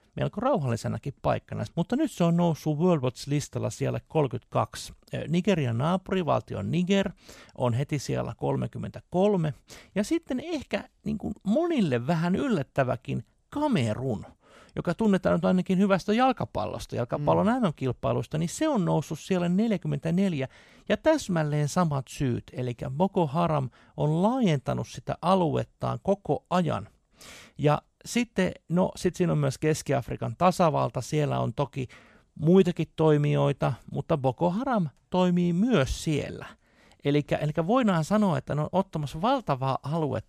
melko rauhallisenakin paikkana. Mutta nyt se on noussut World Watch-listalla siellä 32. Nigerian naapurivaltio Niger on heti siellä 33. Ja sitten ehkä niin kuin monille vähän yllättäväkin Kamerun joka tunnetaan nyt ainakin hyvästä jalkapallosta, jalkapallon äänon kilpailusta, niin se on noussut siellä 44 ja täsmälleen samat syyt. Eli Boko Haram on laajentanut sitä aluettaan koko ajan. Ja sitten, no, sitten siinä on myös Keski-Afrikan tasavalta, siellä on toki muitakin toimijoita, mutta Boko Haram toimii myös siellä. Eli voidaan sanoa, että ne on ottamassa valtavaa